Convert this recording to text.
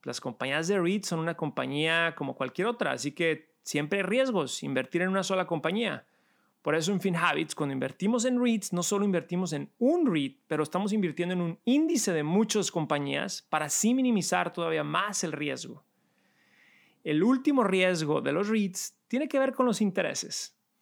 las compañías de REIT son una compañía como cualquier otra, así que siempre hay riesgos invertir en una sola compañía. Por eso en Fin Habits cuando invertimos en REITs no solo invertimos en un REIT, pero estamos invirtiendo en un índice de muchas compañías para así minimizar todavía más el riesgo. El último riesgo de los REITs tiene que ver con los intereses.